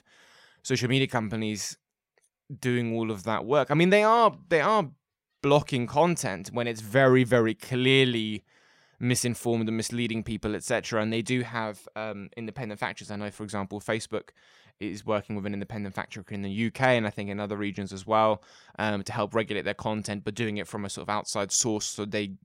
social media companies doing all of that work, I mean, they are they are blocking content when it's very very clearly misinformed and misleading people etc and they do have um independent factors i know for example facebook is working with an independent factory in the uk and i think in other regions as well um, to help regulate their content but doing it from a sort of outside source so they